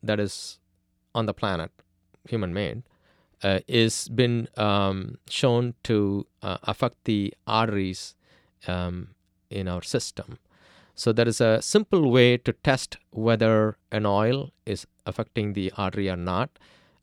that is on the planet, human made, uh, is been um, shown to uh, affect the arteries um, in our system. So there is a simple way to test whether an oil is affecting the artery or not.